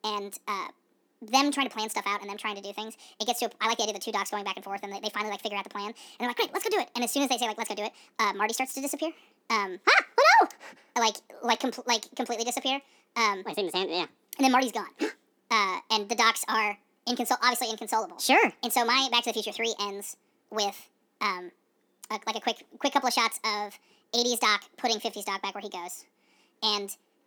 and. uh, them trying to plan stuff out and them trying to do things, it gets to, a, I like the idea of the two docs going back and forth and they, they finally like figure out the plan and they're like, great, let's go do it. And as soon as they say like, let's go do it. Uh, Marty starts to disappear. Um, ah, Oh no. Like, like, compl- like completely disappear. Um, like sitting in his hand. Yeah. And then Marty's gone. uh, and the docs are, Inconsol, obviously inconsolable. Sure. And so my Back to the Future three ends with, um, a, like a quick, quick couple of shots of eighties Doc putting fifties Doc back where he goes, and